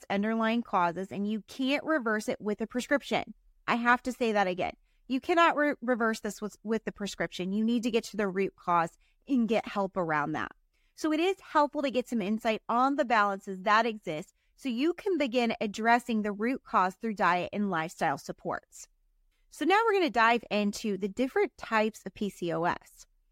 underlying causes and you can't reverse it with a prescription. I have to say that again. You cannot re- reverse this with, with the prescription. You need to get to the root cause and get help around that. So it is helpful to get some insight on the balances that exist so you can begin addressing the root cause through diet and lifestyle supports. So now we're going to dive into the different types of PCOS.